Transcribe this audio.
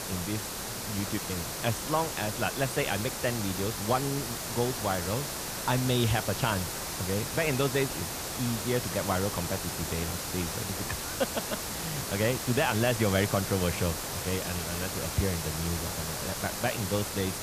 in this YouTube thing. As long as, like, let's say, I make 10 videos, one goes viral, I may have a chance. Okay. Back in those days, it's easier to get viral compared to today. like today is very difficult. okay, today unless you're very controversial, okay, and unless you appear in the news or something like that. But back in those days,